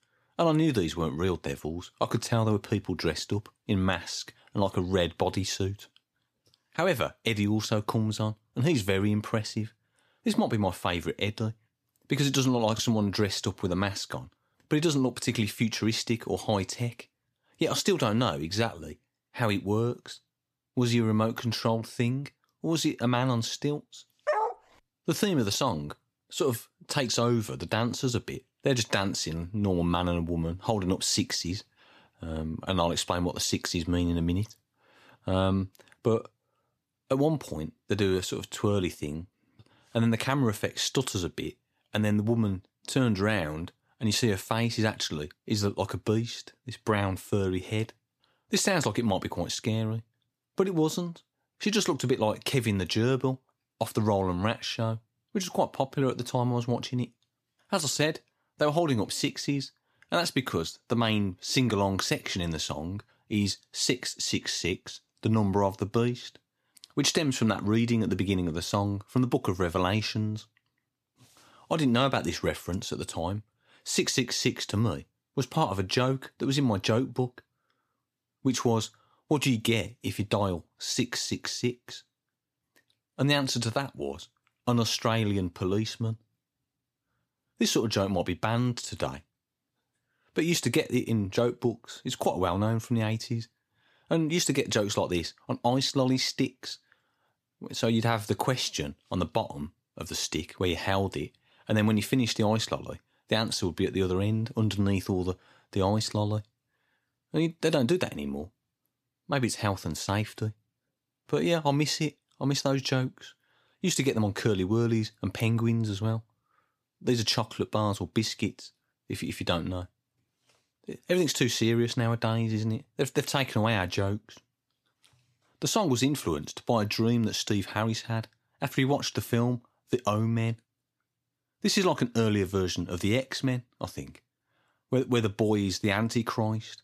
and I knew these weren't real devils. I could tell they were people dressed up in mask and like a red bodysuit. However, Eddie also comes on, and he's very impressive. This might be my favourite Eddie, because it doesn't look like someone dressed up with a mask on, but it doesn't look particularly futuristic or high tech. Yet I still don't know exactly how it works. Was he a remote controlled thing, or was it a man on stilts? The theme of the song sort of takes over the dancers a bit. They're just dancing, normal man and a woman holding up sixes, um, and I'll explain what the sixes mean in a minute. Um, but at one point they do a sort of twirly thing, and then the camera effect stutters a bit, and then the woman turns around and you see her face is actually is like a beast, this brown furry head. This sounds like it might be quite scary, but it wasn't. She just looked a bit like Kevin the Gerbil off the and Rats Show, which was quite popular at the time I was watching it. As I said. They were holding up sixes, and that's because the main sing along section in the song is 666, the number of the beast, which stems from that reading at the beginning of the song from the book of Revelations. I didn't know about this reference at the time. 666 to me was part of a joke that was in my joke book, which was, What do you get if you dial 666? And the answer to that was, An Australian policeman. This sort of joke might be banned today. But you used to get it in joke books. It's quite well known from the 80s. And you used to get jokes like this on ice lolly sticks. So you'd have the question on the bottom of the stick where you held it. And then when you finished the ice lolly, the answer would be at the other end, underneath all the, the ice lolly. And you, they don't do that anymore. Maybe it's health and safety. But yeah, I miss it. I miss those jokes. You used to get them on curly whirlies and penguins as well. These are chocolate bars or biscuits, if you, if you don't know. Everything's too serious nowadays, isn't it? They've, they've taken away our jokes. The song was influenced by a dream that Steve Harris had after he watched the film The Omen. This is like an earlier version of The X Men, I think, where, where the boy is the Antichrist